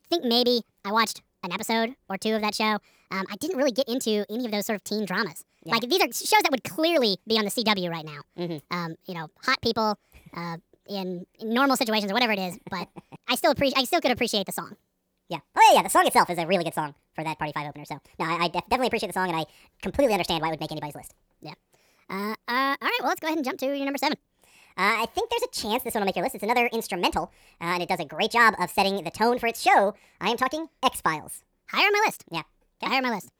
think maybe I watched an episode or two of that show. Um, I didn't really get into any of those sort of teen dramas. Yeah. Like these are shows that would clearly be on the CW right now. Mm-hmm. Um, you know, hot people uh, in in normal situations or whatever it is, but I still appreciate. I still could appreciate the song. Yeah. Oh yeah, yeah. The song itself is a really good song for that party five opener. So no, I, I def- definitely appreciate the song, and I completely understand why it would make anybody's list. Yeah. Uh, uh All right. Well, let's go ahead and jump to your number seven. Uh, I think there's a chance this one will make your list. It's another instrumental, uh, and it does a great job of setting the tone for its show. I am talking X Files. Higher on my list. Yeah. Okay. Higher on my list.